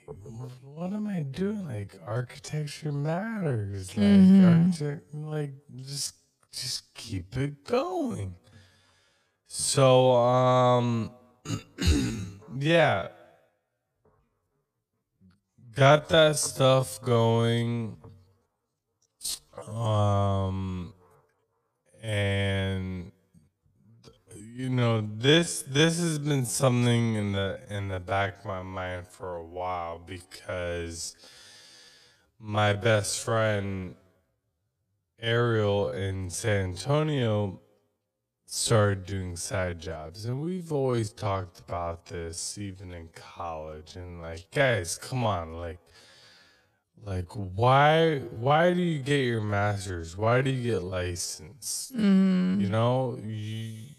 what am I doing? Like architecture matters." Like mm-hmm. architect, like just just keep it going. So, um yeah. Got that stuff going um and you know this this has been something in the in the back of my mind for a while because my best friend Ariel in San Antonio started doing side jobs and we've always talked about this even in college and like guys come on like like why why do you get your masters why do you get licensed mm-hmm. you know you,